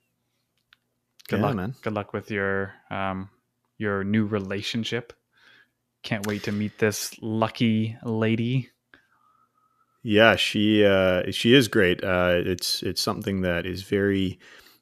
yeah, luck, man. Good luck with your um, your new relationship. Can't wait to meet this lucky lady. Yeah, she uh, she is great. Uh, it's it's something that is very